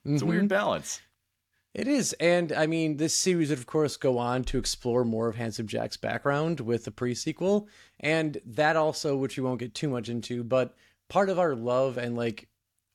it's a weird balance it is. and, i mean, this series would, of course, go on to explore more of handsome jack's background with the prequel. and that also, which we won't get too much into, but part of our love and like